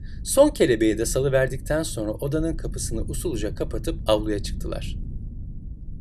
Son kelebeği de salıverdikten sonra odanın kapısını usulca kapatıp avluya çıktılar.